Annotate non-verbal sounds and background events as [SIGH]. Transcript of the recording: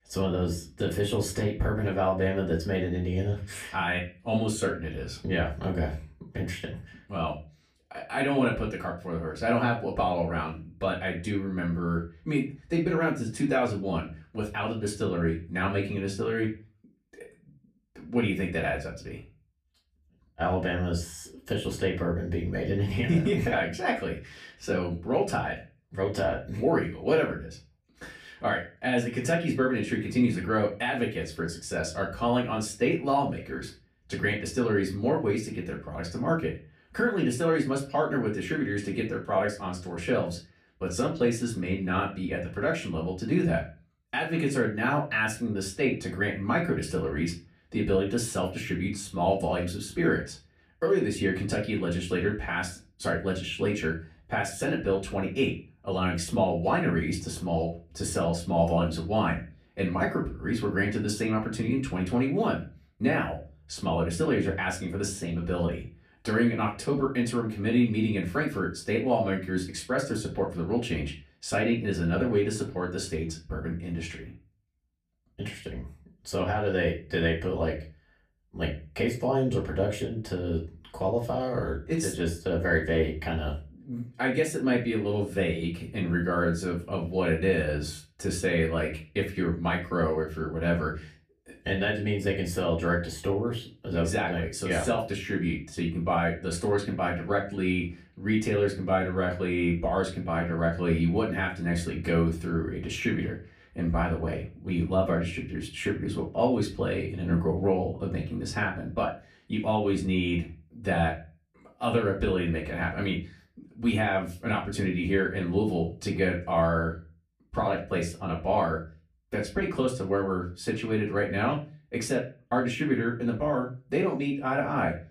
it's one of those, the official state bourbon of Alabama that's made in Indiana. I. Almost certain it is. Yeah. Okay. Interesting. Well, I don't want to put the cart before the horse. I don't have a bottle around, but I do remember. I mean, they've been around since 2001 without a distillery. Now making a distillery. What do you think that adds up to be? Alabama's official state bourbon being made in Indiana. [LAUGHS] yeah. Exactly. So, Roll Tide. Roll Tide. [LAUGHS] War Eagle. Whatever it is. All right. As the Kentucky's bourbon industry continues to grow, advocates for its success are calling on state lawmakers. To grant distilleries more ways to get their products to market. Currently, distilleries must partner with distributors to get their products on store shelves, but some places may not be at the production level to do that. Advocates are now asking the state to grant micro distilleries the ability to self-distribute small volumes of spirits. Earlier this year, Kentucky legislature passed, sorry, legislature passed Senate Bill 28, allowing small wineries to small to sell small volumes of wine. And microbreweries were granted the same opportunity in 2021. Now Smaller distillers are asking for the same ability. During an October interim committee meeting in Frankfurt, state lawmakers expressed their support for the rule change, citing it as another way to support the state's bourbon industry. Interesting. So, how do they do they put like like case volumes or production to qualify, or it's just a very vague kind of? I guess it might be a little vague in regards of of what it is to say like if you're micro, or if you're whatever. And that means they can sell direct to stores, Is that what exactly. So yeah. self-distribute. So you can buy the stores can buy directly, retailers can buy directly, bars can buy directly. You wouldn't have to actually go through a distributor. And by the way, we love our distributors. Distributors will always play an integral role of making this happen. But you always need that other ability to make it happen. I mean, we have an opportunity here in Louisville to get our product placed on a bar. That's pretty close to where we're situated right now, except our distributor in the bar, they don't meet eye to eye.